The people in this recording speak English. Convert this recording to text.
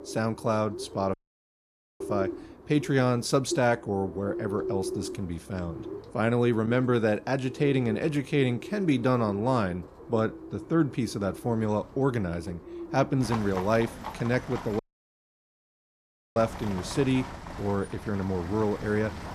SoundCloud, Spotify, Patreon, Substack, or wherever else this can be found. Finally, remember that agitating and educating can be done online, but the third piece of that formula, organizing, happens in real life, connect with the left in your city, or if you're in a more rural area,